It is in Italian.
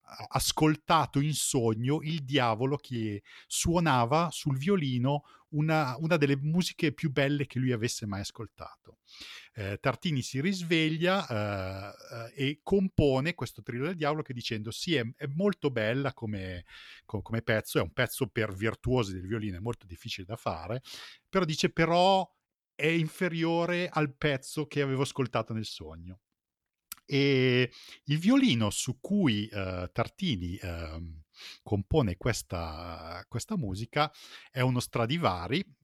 ascoltato in sogno il diavolo che suonava sul violino una, una delle musiche più belle che lui avesse mai ascoltato eh, Tartini si risveglia eh, eh, e compone questo trillo del diavolo che dicendo Sì, è, è molto bella come, come pezzo è un pezzo per virtuosi del violino è molto difficile da fare però dice però è inferiore al pezzo che avevo ascoltato nel sogno e il violino su cui eh, Tartini eh, compone questa, questa musica è uno Stradivari,